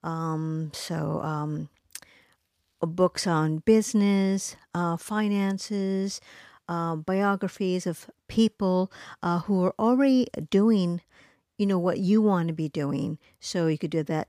um, so um, books on business uh, finances uh, biographies of people uh, who are already doing you know what you want to be doing so you could do that